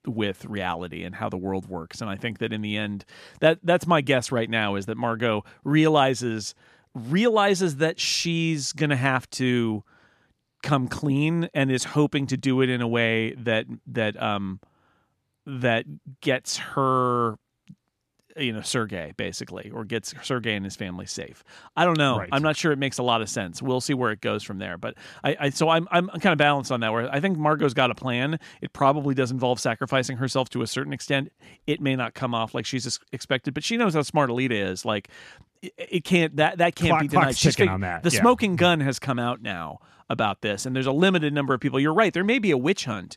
with reality and how the world works. And I think that in the end, that that's my guess right now is that Margot realizes realizes that she's going to have to come clean and is hoping to do it in a way that that um. That gets her, you know, Sergey basically, or gets Sergey and his family safe. I don't know. Right. I'm not sure it makes a lot of sense. We'll see where it goes from there. But I, I, so I'm, I'm kind of balanced on that. Where I think Margot's got a plan. It probably does involve sacrificing herself to a certain extent. It may not come off like she's expected, but she knows how smart Alita is. Like it can't that that can't Clock, be denied. Getting, the yeah. smoking gun has come out now about this and there's a limited number of people you're right there may be a witch hunt